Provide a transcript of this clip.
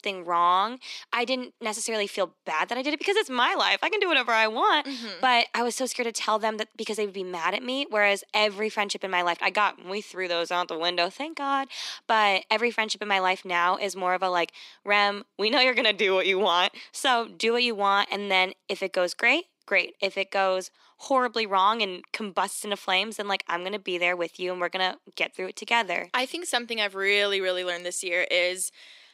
wrong, I didn't necessarily feel bad that I did it because it's my life. I can do whatever I want. Mm-hmm. But I was so scared to tell them that because they would be mad at me. Whereas every friendship in my life, I got we threw those out the window. Thank God. But every friendship in my life now is more of a like, Rem, we know you're gonna do what you want. So do what you want. And then if it goes great. Great. If it goes horribly wrong and combusts into flames, then like I'm going to be there with you and we're going to get through it together. I think something I've really, really learned this year is